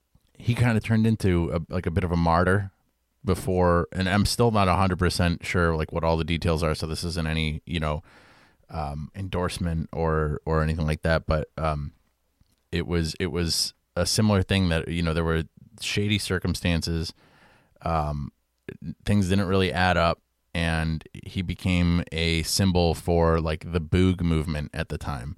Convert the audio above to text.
he kind of turned into a, like a bit of a martyr before. And I'm still not 100 percent sure like what all the details are. So this isn't any, you know, um, endorsement or or anything like that. But um, it was it was a similar thing that, you know, there were shady circumstances. Um, things didn't really add up. And he became a symbol for like the Boog movement at the time.